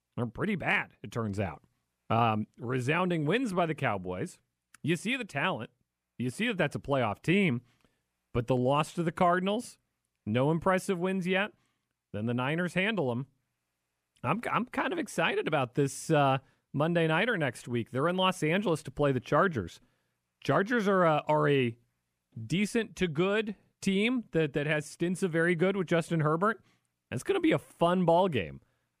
are pretty bad it turns out um, resounding wins by the Cowboys. You see the talent. You see that that's a playoff team. But the loss to the Cardinals, no impressive wins yet. Then the Niners handle them. I'm, I'm kind of excited about this uh, Monday night or next week. They're in Los Angeles to play the Chargers. Chargers are a, are a decent to good team that, that has stints of very good with Justin Herbert. And it's going to be a fun ball game.